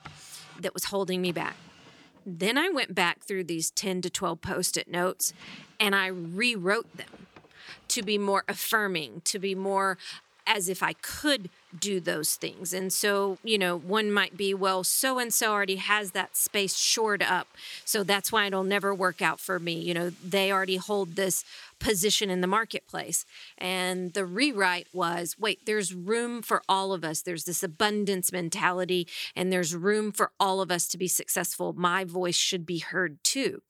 that was holding me back. Then I went back through these 10 to 12 post it notes and I rewrote them. To be more affirming, to be more as if I could do those things. And so, you know, one might be, well, so and so already has that space shored up. So that's why it'll never work out for me. You know, they already hold this position in the marketplace. And the rewrite was wait, there's room for all of us. There's this abundance mentality and there's room for all of us to be successful. My voice should be heard too.